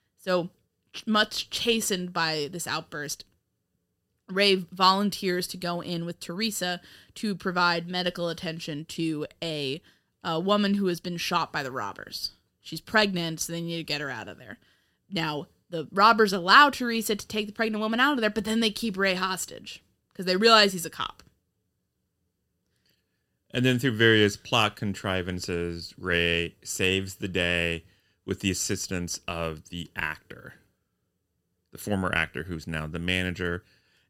so much chastened by this outburst, Ray volunteers to go in with Teresa to provide medical attention to a, a woman who has been shot by the robbers. She's pregnant, so they need to get her out of there. Now, the robbers allow Teresa to take the pregnant woman out of there, but then they keep Ray hostage because they realize he's a cop. And then, through various plot contrivances, Ray saves the day with the assistance of the actor the former actor who's now the manager